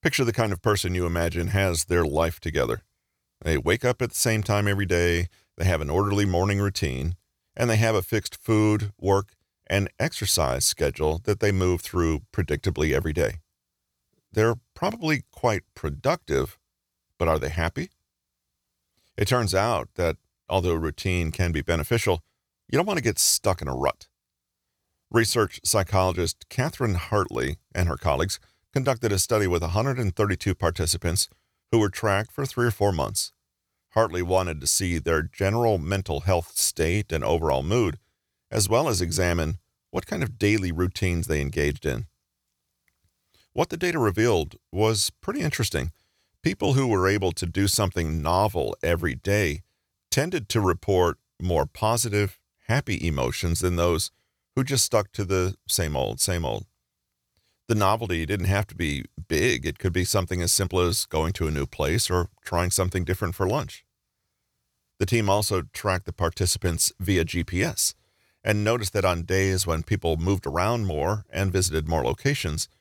Picture the kind of person you imagine has their life together. They wake up at the same time every day. They have an orderly morning routine, and they have a fixed food, work, and exercise schedule that they move through predictably every day. They're probably quite productive, but are they happy? It turns out that although routine can be beneficial, you don't want to get stuck in a rut. Research psychologist Katherine Hartley and her colleagues conducted a study with 132 participants who were tracked for three or four months. Hartley wanted to see their general mental health state and overall mood, as well as examine what kind of daily routines they engaged in. What the data revealed was pretty interesting. People who were able to do something novel every day tended to report more positive, happy emotions than those who just stuck to the same old, same old. The novelty didn't have to be big. It could be something as simple as going to a new place or trying something different for lunch. The team also tracked the participants via GPS and noticed that on days when people moved around more and visited more locations,